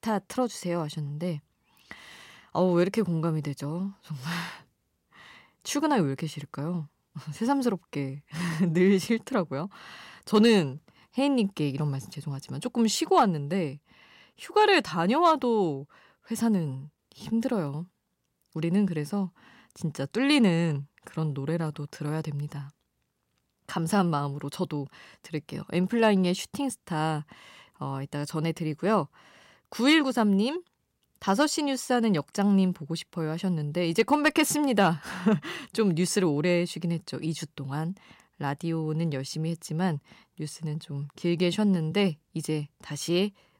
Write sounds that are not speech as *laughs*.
틀어주세요 하셨는데 어우 왜 이렇게 공감이 되죠 정말. 출근하기 왜 이렇게 싫을까요? 새삼스럽게 *laughs* 늘 싫더라고요. 저는 혜인님께 이런 말씀 죄송하지만 조금 쉬고 왔는데 휴가를 다녀와도 회사는 힘들어요. 우리는 그래서 진짜 뚫리는 그런 노래라도 들어야 됩니다. 감사한 마음으로 저도 들을게요. 엠플라잉의 슈팅스타 어, 이따가 전해드리고요. 9193님. 5시 뉴스하는 역장님 보고 싶어요 하셨는데 이제 컴백했습니다. 좀 뉴스를 오래 쉬긴 했죠. 2주 동안 라디오는 열심히 했지만 뉴스는 좀 길게 쉬었는데 이제 다시